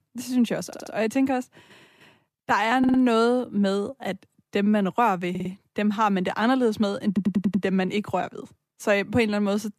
Det synes jeg også, og jeg tænker også, der er noget med, at dem, man rører ved, dem har man det anderledes med, end dem, man ikke rører ved. Så på en eller anden måde, så